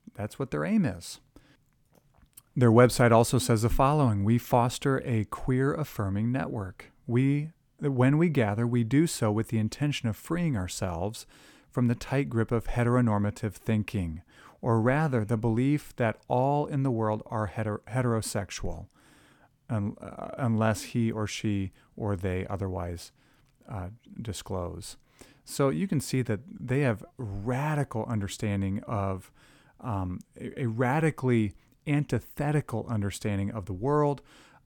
that's what their aim is. Their website also says the following: We foster a queer-affirming network. We, when we gather, we do so with the intention of freeing ourselves from the tight grip of heteronormative thinking, or rather, the belief that all in the world are heter- heterosexual, un- uh, unless he or she or they otherwise uh, disclose. So you can see that they have radical understanding of um, a radically antithetical understanding of the world